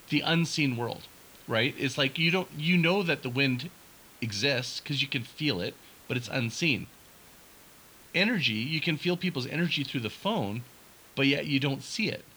the unseen world, right? It's like you don't you know that the wind exists because you can feel it. But it's unseen. Energy, you can feel people's energy through the phone, but yet you don't see it.